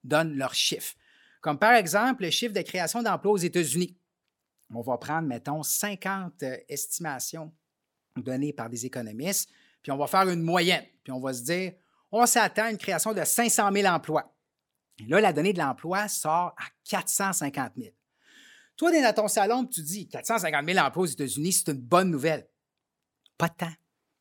donnent leurs chiffres. Comme par exemple le chiffre de création d'emplois aux États-Unis. On va prendre, mettons, 50 estimations données par des économistes puis on va faire une moyenne, puis on va se dire, on s'attend à une création de 500 000 emplois. Et là, la donnée de l'emploi sort à 450 000. Toi, dans ton salon, tu dis, 450 000 emplois aux États-Unis, c'est une bonne nouvelle. Pas tant,